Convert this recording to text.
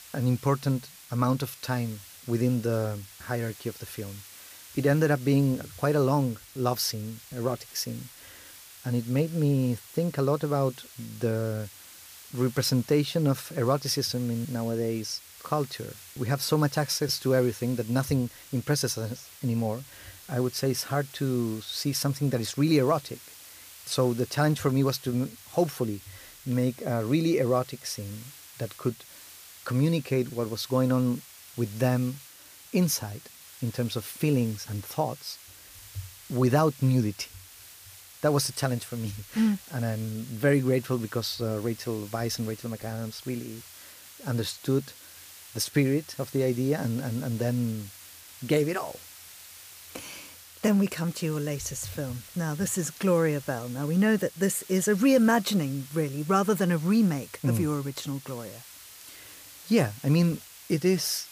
an important. Amount of time within the hierarchy of the film. It ended up being quite a long love scene, erotic scene, and it made me think a lot about the representation of eroticism in nowadays culture. We have so much access to everything that nothing impresses us anymore. I would say it's hard to see something that is really erotic. So the challenge for me was to hopefully make a really erotic scene that could. Communicate what was going on with them inside, in terms of feelings and thoughts, without nudity. That was a challenge for me. Mm. And I'm very grateful because uh, Rachel Weiss and Rachel McAdams really understood the spirit of the idea and, and, and then gave it all. Then we come to your latest film. Now, this is Gloria Bell. Now, we know that this is a reimagining, really, rather than a remake mm. of your original Gloria. Yeah, I mean, it is